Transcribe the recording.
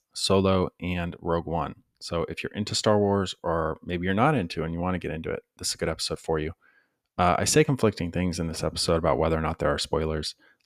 solo and rogue one so if you're into star wars or maybe you're not into and you want to get into it this is a good episode for you uh, i say conflicting things in this episode about whether or not there are spoilers